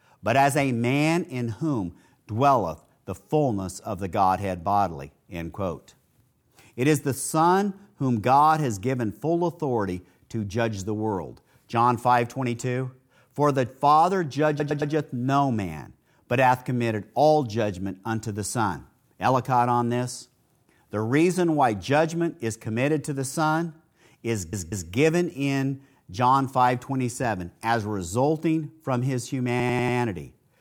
but as a man in whom dwelleth the fullness of the Godhead bodily. End quote. It is the Son whom God has given full authority to judge the world. John five twenty two. For the Father judgeth no man, but hath committed all judgment unto the Son. Ellicott on this: the reason why judgment is committed to the Son is given in John five twenty seven, as resulting from His humanity.